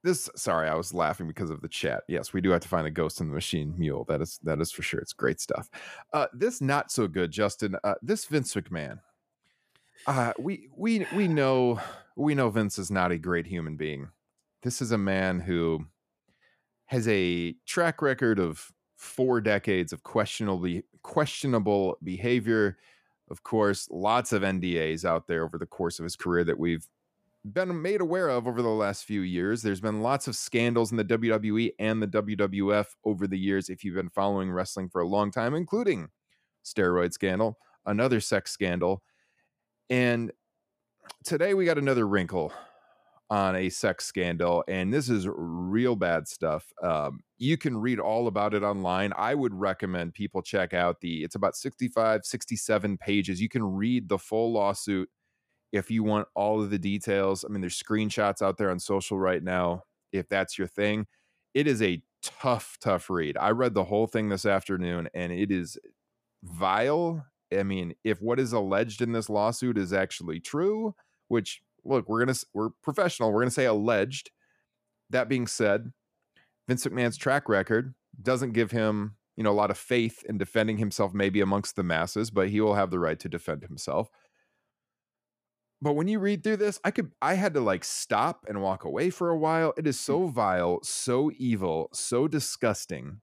this, sorry, I was laughing because of the chat. Yes, we do have to find the ghost in the machine mule. That is that is for sure. It's great stuff. Uh this not so good, Justin. Uh this Vince McMahon. Uh we we we know we know Vince is not a great human being. This is a man who has a track record of four decades of questionably questionable behavior of course lots of ndas out there over the course of his career that we've been made aware of over the last few years there's been lots of scandals in the wwe and the wwf over the years if you've been following wrestling for a long time including steroid scandal another sex scandal and today we got another wrinkle on a sex scandal, and this is real bad stuff. Um, you can read all about it online. I would recommend people check out the, it's about 65, 67 pages. You can read the full lawsuit if you want all of the details. I mean, there's screenshots out there on social right now if that's your thing. It is a tough, tough read. I read the whole thing this afternoon and it is vile. I mean, if what is alleged in this lawsuit is actually true, which Look, we're going to, we're professional. We're going to say alleged. That being said, Vince McMahon's track record doesn't give him, you know, a lot of faith in defending himself, maybe amongst the masses, but he will have the right to defend himself. But when you read through this, I could, I had to like stop and walk away for a while. It is so vile, so evil, so disgusting